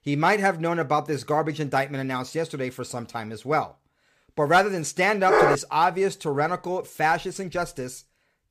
He might have known about this garbage indictment announced yesterday for some time as well. But rather than stand up to this obvious tyrannical fascist injustice,